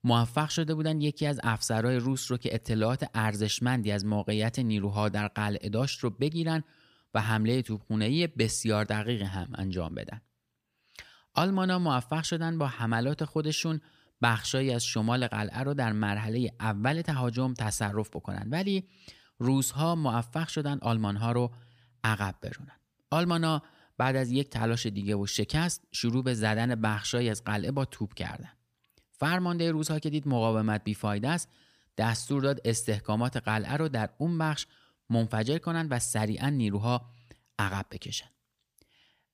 موفق شده بودن یکی از افسرهای روس رو که اطلاعات ارزشمندی از موقعیت نیروها در قلعه داشت رو بگیرن و حمله توبخونهی بسیار دقیق هم انجام بدن. آلمان ها موفق شدن با حملات خودشون بخشای از شمال قلعه را در مرحله اول تهاجم تصرف بکنند ولی روزها موفق شدند آلمان ها رو عقب برونن آلمان ها بعد از یک تلاش دیگه و شکست شروع به زدن بخشای از قلعه با توپ کردند فرمانده روزها که دید مقاومت بی است دستور داد استحکامات قلعه رو در اون بخش منفجر کنند و سریعا نیروها عقب بکشند